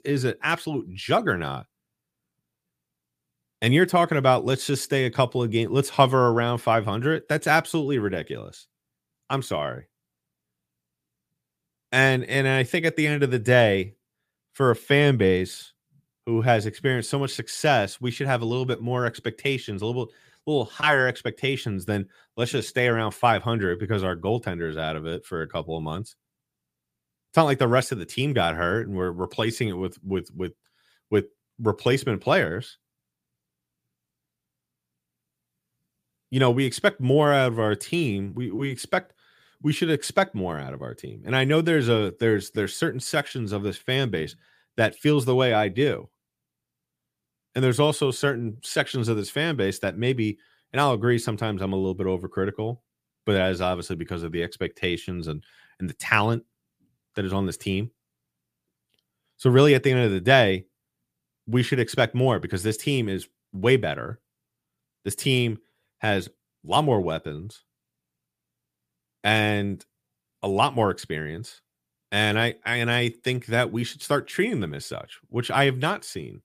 is an absolute juggernaut. And you're talking about let's just stay a couple of games. Let's hover around 500. That's absolutely ridiculous. I'm sorry. And, and i think at the end of the day for a fan base who has experienced so much success we should have a little bit more expectations a little little higher expectations than let's just stay around 500 because our goaltender is out of it for a couple of months it's not like the rest of the team got hurt and we're replacing it with with with with replacement players you know we expect more out of our team we, we expect we should expect more out of our team and i know there's a there's there's certain sections of this fan base that feels the way i do and there's also certain sections of this fan base that maybe and i'll agree sometimes i'm a little bit overcritical but that is obviously because of the expectations and and the talent that is on this team so really at the end of the day we should expect more because this team is way better this team has a lot more weapons and a lot more experience and I and I think that we should start treating them as such, which I have not seen